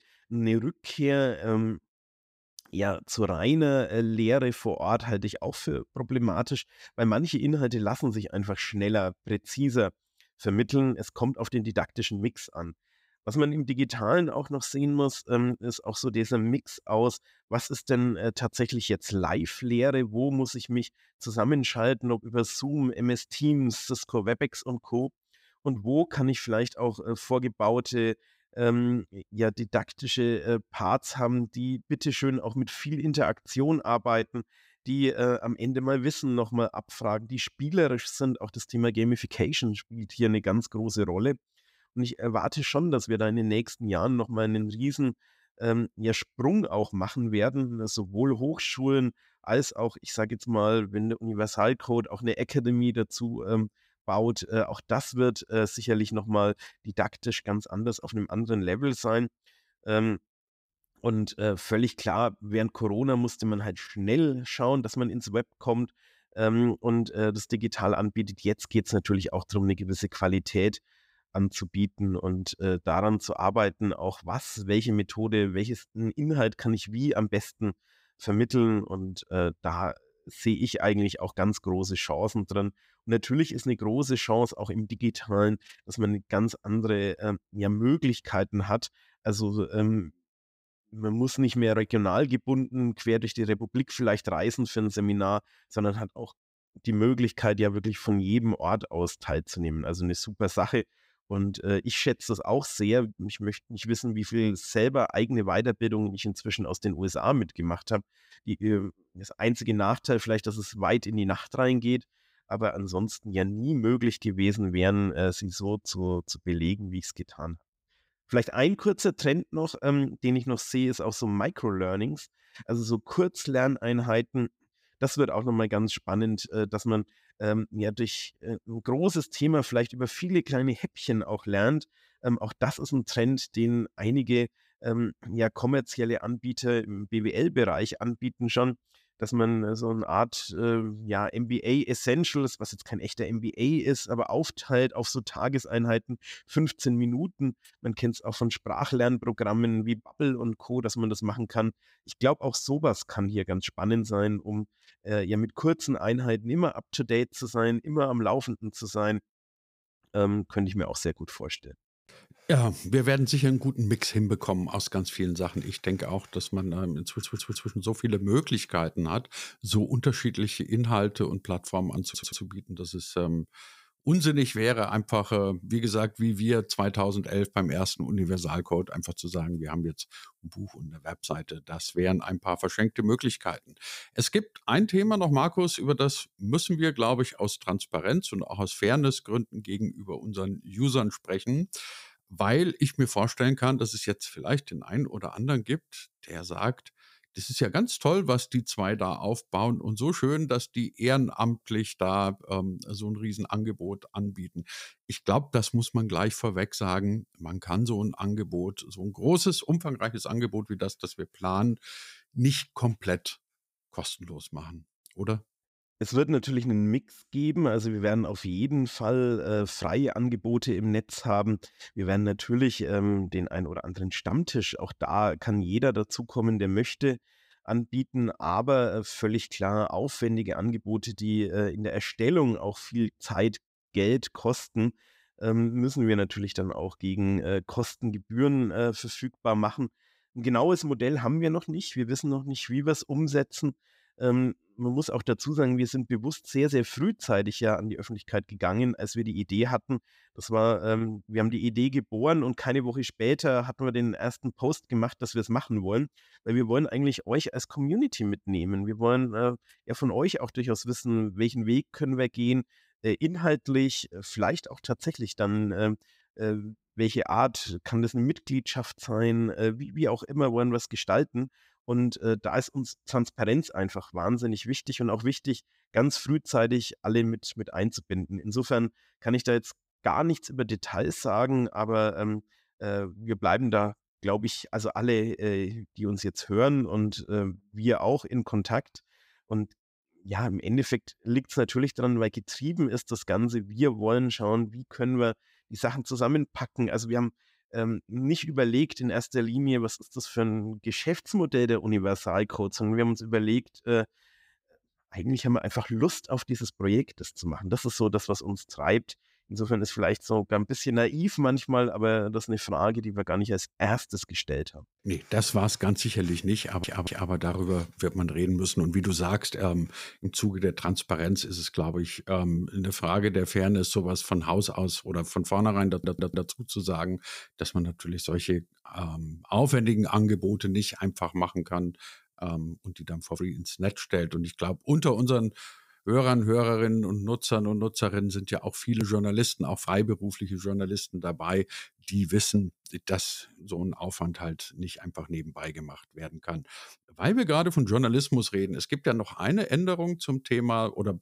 eine Rückkehr ähm, ja, zu reiner Lehre vor Ort halte ich auch für problematisch, weil manche Inhalte lassen sich einfach schneller, präziser vermitteln. Es kommt auf den didaktischen Mix an. Was man im digitalen auch noch sehen muss, ähm, ist auch so dieser Mix aus, was ist denn äh, tatsächlich jetzt Live-Lehre, wo muss ich mich zusammenschalten, ob über Zoom, MS-Teams, Cisco, WebEx und Co. Und wo kann ich vielleicht auch äh, vorgebaute ähm, ja didaktische äh, Parts haben, die bitteschön auch mit viel Interaktion arbeiten, die äh, am Ende mal Wissen nochmal abfragen, die spielerisch sind. Auch das Thema Gamification spielt hier eine ganz große Rolle. Und ich erwarte schon, dass wir da in den nächsten Jahren nochmal einen riesen ähm, ja, Sprung auch machen werden, sowohl Hochschulen als auch, ich sage jetzt mal, wenn der Code auch eine Akademie dazu ähm. Baut. Äh, auch das wird äh, sicherlich nochmal didaktisch ganz anders auf einem anderen Level sein. Ähm, und äh, völlig klar, während Corona musste man halt schnell schauen, dass man ins Web kommt ähm, und äh, das Digital anbietet. Jetzt geht es natürlich auch darum, eine gewisse Qualität anzubieten und äh, daran zu arbeiten, auch was, welche Methode, welchen Inhalt kann ich wie am besten vermitteln. Und äh, da Sehe ich eigentlich auch ganz große Chancen drin? Und natürlich ist eine große Chance auch im Digitalen, dass man ganz andere ähm, ja, Möglichkeiten hat. Also ähm, man muss nicht mehr regional gebunden, quer durch die Republik vielleicht reisen für ein Seminar, sondern hat auch die Möglichkeit, ja wirklich von jedem Ort aus teilzunehmen. Also eine super Sache. Und äh, ich schätze das auch sehr. Ich möchte nicht wissen, wie viel selber eigene Weiterbildung ich inzwischen aus den USA mitgemacht habe. Die, äh, das einzige Nachteil vielleicht, dass es weit in die Nacht reingeht. Aber ansonsten ja nie möglich gewesen wären, äh, sie so zu, zu belegen, wie ich es getan habe. Vielleicht ein kurzer Trend noch, ähm, den ich noch sehe, ist auch so Micro-Learnings. Also so Kurzlerneinheiten. Das wird auch noch mal ganz spannend, dass man ähm, ja durch äh, ein großes Thema vielleicht über viele kleine Häppchen auch lernt. Ähm, auch das ist ein Trend, den einige ähm, ja kommerzielle Anbieter im BWL-Bereich anbieten schon dass man so eine Art äh, ja, MBA-Essentials, was jetzt kein echter MBA ist, aber aufteilt auf so Tageseinheiten, 15 Minuten. Man kennt es auch von Sprachlernprogrammen wie Bubble und Co, dass man das machen kann. Ich glaube, auch sowas kann hier ganz spannend sein, um äh, ja mit kurzen Einheiten immer up-to-date zu sein, immer am Laufenden zu sein, ähm, könnte ich mir auch sehr gut vorstellen. Ja, wir werden sicher einen guten Mix hinbekommen aus ganz vielen Sachen. Ich denke auch, dass man inzwischen so viele Möglichkeiten hat, so unterschiedliche Inhalte und Plattformen anzubieten, dass es ähm, unsinnig wäre, einfach, wie gesagt, wie wir 2011 beim ersten Universalcode einfach zu sagen, wir haben jetzt ein Buch und eine Webseite. Das wären ein paar verschenkte Möglichkeiten. Es gibt ein Thema noch, Markus, über das müssen wir, glaube ich, aus Transparenz und auch aus Fairnessgründen gegenüber unseren Usern sprechen. Weil ich mir vorstellen kann, dass es jetzt vielleicht den einen oder anderen gibt, der sagt, das ist ja ganz toll, was die zwei da aufbauen und so schön, dass die ehrenamtlich da ähm, so ein Riesenangebot anbieten. Ich glaube, das muss man gleich vorweg sagen. Man kann so ein Angebot, so ein großes, umfangreiches Angebot wie das, das wir planen, nicht komplett kostenlos machen, oder? Es wird natürlich einen Mix geben, also wir werden auf jeden Fall äh, freie Angebote im Netz haben. Wir werden natürlich ähm, den einen oder anderen Stammtisch, auch da kann jeder dazukommen, der möchte, anbieten. Aber äh, völlig klar, aufwendige Angebote, die äh, in der Erstellung auch viel Zeit, Geld kosten, ähm, müssen wir natürlich dann auch gegen äh, Kostengebühren äh, verfügbar machen. Ein genaues Modell haben wir noch nicht. Wir wissen noch nicht, wie wir es umsetzen. Ähm, man muss auch dazu sagen, wir sind bewusst sehr, sehr frühzeitig ja an die Öffentlichkeit gegangen, als wir die Idee hatten. Das war, ähm, wir haben die Idee geboren und keine Woche später hatten wir den ersten Post gemacht, dass wir es machen wollen. Weil wir wollen eigentlich euch als Community mitnehmen. Wir wollen äh, ja von euch auch durchaus wissen, welchen Weg können wir gehen, äh, inhaltlich, vielleicht auch tatsächlich dann, äh, äh, welche Art, kann das eine Mitgliedschaft sein, äh, wie, wie auch immer wollen wir es gestalten. Und äh, da ist uns Transparenz einfach wahnsinnig wichtig und auch wichtig, ganz frühzeitig alle mit, mit einzubinden. Insofern kann ich da jetzt gar nichts über Details sagen, aber ähm, äh, wir bleiben da, glaube ich, also alle, äh, die uns jetzt hören und äh, wir auch in Kontakt. Und ja, im Endeffekt liegt es natürlich daran, weil getrieben ist das Ganze. Wir wollen schauen, wie können wir die Sachen zusammenpacken. Also wir haben... Ähm, nicht überlegt in erster Linie, was ist das für ein Geschäftsmodell der sondern Wir haben uns überlegt, äh, eigentlich haben wir einfach Lust auf dieses Projekt, das zu machen. Das ist so das, was uns treibt. Insofern ist vielleicht so ein bisschen naiv manchmal, aber das ist eine Frage, die wir gar nicht als erstes gestellt haben. Nee, das war es ganz sicherlich nicht, aber darüber wird man reden müssen. Und wie du sagst, ähm, im Zuge der Transparenz ist es, glaube ich, eine ähm, der Frage der Fairness, sowas von Haus aus oder von vornherein dazu zu sagen, dass man natürlich solche ähm, aufwendigen Angebote nicht einfach machen kann ähm, und die dann vorwiegend ins Netz stellt. Und ich glaube, unter unseren... Hörern, Hörerinnen und Nutzern und Nutzerinnen sind ja auch viele Journalisten, auch freiberufliche Journalisten dabei, die wissen, dass so ein Aufwand halt nicht einfach nebenbei gemacht werden kann. Weil wir gerade von Journalismus reden, es gibt ja noch eine Änderung zum Thema oder